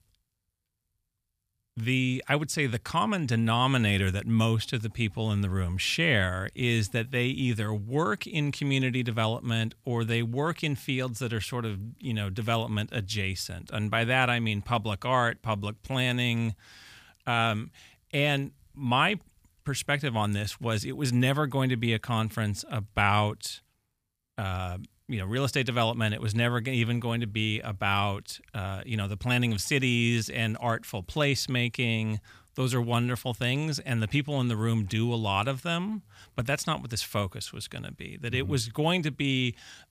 the i would say the common denominator that most of the people in the room share is that they either work in community development or they work in fields that are sort of you know development adjacent and by that i mean public art public planning um, and my perspective on this was it was never going to be a conference about uh, you know real estate development it was never even going to be about uh, you know the planning of cities and artful placemaking those are wonderful things and the people in the room do a lot of them but that's not what this focus was going to be that mm-hmm. it was going to be